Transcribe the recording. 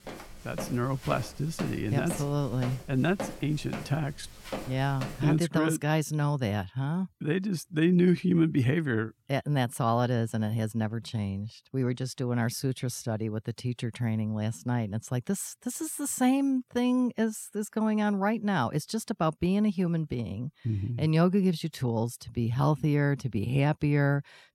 that's neuroplasticity. And Absolutely. That's, and that's ancient text. Yeah. How did and those guys know that, huh? They just they knew human behavior. And that's all it is, and it has never changed. We were just doing our sutra study with the teacher training last night, and it's like this this is the same thing as is going on right now. It's just about being a human being. Mm-hmm. And yoga gives you tools to be healthier, to be happier,